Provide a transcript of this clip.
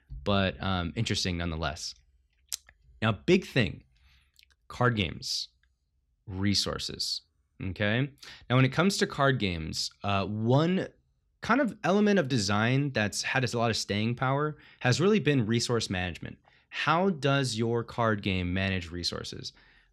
but um, interesting nonetheless. Now, big thing card games, resources. Okay. Now, when it comes to card games, uh, one Kind of element of design that's had a lot of staying power has really been resource management. How does your card game manage resources?